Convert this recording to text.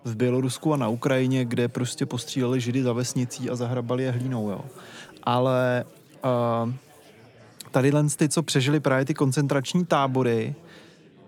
v Bělorusku a na Ukrajině, kde prostě postříleli Židy za vesnicí a zahrabali je hlínou. Jo. Ale uh, tady jen ty, co přežili právě ty koncentrační tábory,